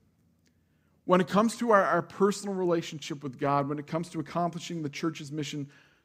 When it comes to our, our personal relationship with God, when it comes to accomplishing the church's mission